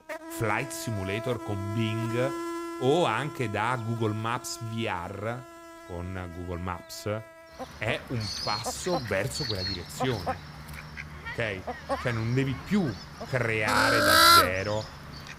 Flight Simulator con Bing o anche da Google Maps VR con Google Maps è un passo verso quella direzione. Ok? Cioè non devi più creare da zero